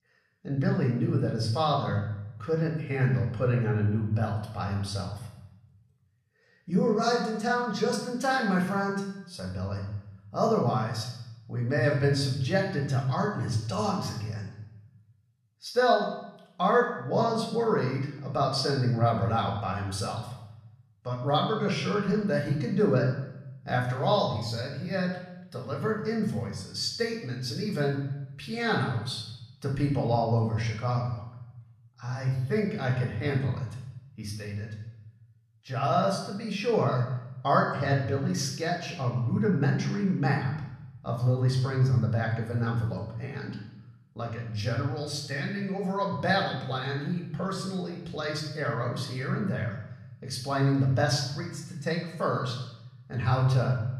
and Billy knew that his father couldn't handle putting on a new belt by himself. You arrived in town just in time, my friend, said Billy. Otherwise, we may have been subjected to Art and his dogs again. Still, Art was worried about sending Robert out by himself. But Robert assured him that he could do it. After all, he said he had delivered invoices, statements, and even pianos to people all over Chicago. I think I could handle it, he stated. Just to be sure, Art had Billy sketch a rudimentary map of Lily Springs on the back of an envelope and, like a general standing over a battle plan, he personally placed arrows here and there, explaining the best streets to take first and how to